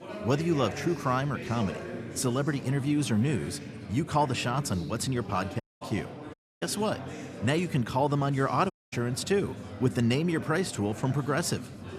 Whether you love true crime or comedy, celebrity interviews or news, you call the shots on what's in your podcast queue. guess what? Now you can call them on your auto insurance too, with the Name Your Price tool from Progressive.